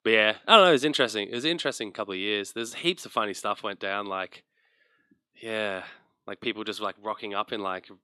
but yeah i don't know it was interesting it was an interesting couple of years there's heaps of funny stuff went down like yeah like people just like rocking up in like